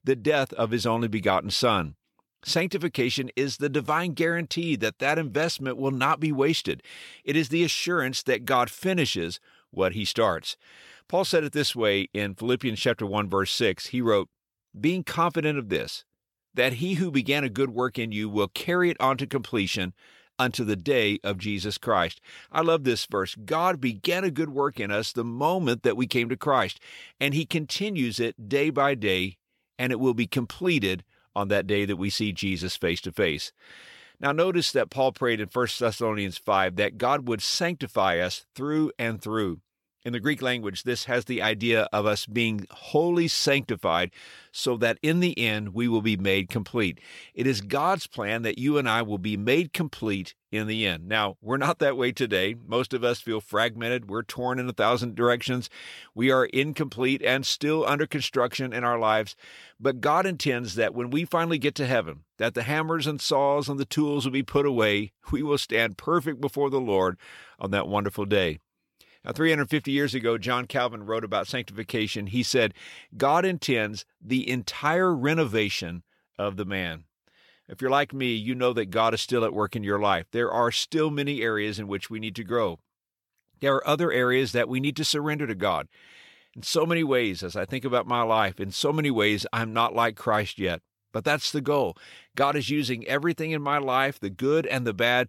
the death of his only begotten son sanctification is the divine guarantee that that investment will not be wasted it is the assurance that god finishes what he starts paul said it this way in philippians chapter 1 verse 6 he wrote being confident of this that he who began a good work in you will carry it on to completion unto the day of jesus christ i love this verse god began a good work in us the moment that we came to christ and he continues it day by day and it will be completed on that day that we see jesus face to face now, notice that Paul prayed in 1 Thessalonians 5 that God would sanctify us through and through. In the Greek language, this has the idea of us being wholly sanctified so that in the end we will be made complete. It is God's plan that you and I will be made complete in the end. Now, we're not that way today. Most of us feel fragmented. We're torn in a thousand directions. We are incomplete and still under construction in our lives. But God intends that when we finally get to heaven, that the hammers and saws and the tools will be put away, we will stand perfect before the Lord on that wonderful day. Now, 350 years ago, John Calvin wrote about sanctification. He said, God intends the entire renovation of the man. If you're like me, you know that God is still at work in your life. There are still many areas in which we need to grow. There are other areas that we need to surrender to God. In so many ways, as I think about my life, in so many ways, I'm not like Christ yet. But that's the goal. God is using everything in my life, the good and the bad,